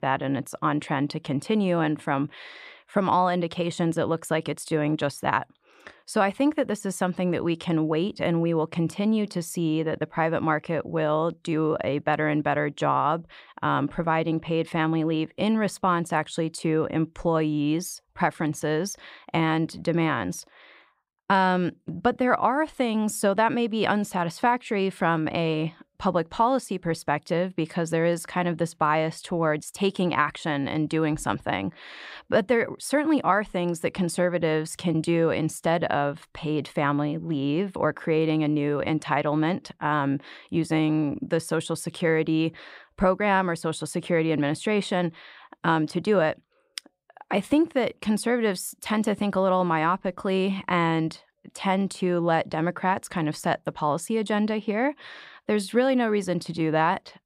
that and it's on trend to continue and from from all indications it looks like it's doing just that so, I think that this is something that we can wait and we will continue to see that the private market will do a better and better job um, providing paid family leave in response, actually, to employees' preferences and demands. Um, but there are things, so that may be unsatisfactory from a Public policy perspective, because there is kind of this bias towards taking action and doing something. But there certainly are things that conservatives can do instead of paid family leave or creating a new entitlement um, using the Social Security program or Social Security administration um, to do it. I think that conservatives tend to think a little myopically and tend to let Democrats kind of set the policy agenda here. There's really no reason to do that.